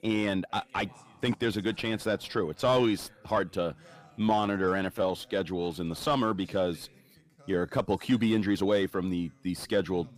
and I-, I think there's a good chance that's true it's always hard to monitor nfl schedules in the summer because you're a couple qb injuries away from the the schedule